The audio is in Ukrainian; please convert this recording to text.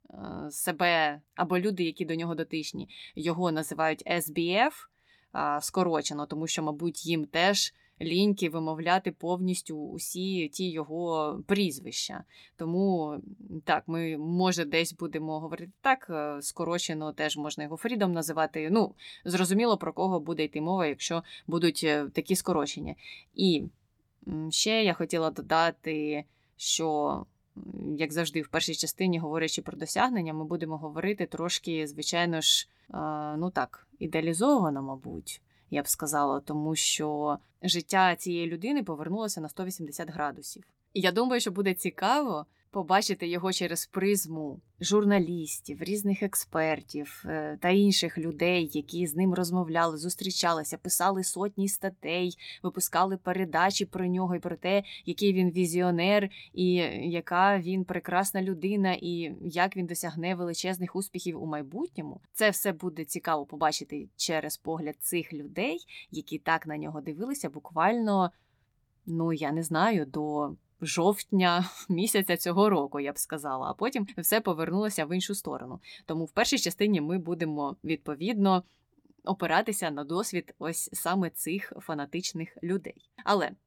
себе або люди, які до нього дотичні, його називають SBF скорочено, Тому що, мабуть, їм теж ліньки вимовляти повністю усі ті його прізвища. Тому, так, ми, може, десь будемо говорити так, скорочено, теж можна його фрідом називати. Ну, зрозуміло, про кого буде йти мова, якщо будуть такі скорочення. І ще я хотіла додати, що. Як завжди, в першій частині, говорячи про досягнення, ми будемо говорити трошки, звичайно ж, ну так, ідеалізовано, мабуть, я б сказала, тому що життя цієї людини повернулося на 180 градусів, і я думаю, що буде цікаво. Побачити його через призму журналістів, різних експертів та інших людей, які з ним розмовляли, зустрічалися, писали сотні статей, випускали передачі про нього і про те, який він візіонер, і яка він прекрасна людина, і як він досягне величезних успіхів у майбутньому. Це все буде цікаво побачити через погляд цих людей, які так на нього дивилися. Буквально, ну я не знаю, до. В жовтня місяця цього року, я б сказала, а потім все повернулося в іншу сторону. Тому в першій частині ми будемо відповідно опиратися на досвід ось саме цих фанатичних людей. Але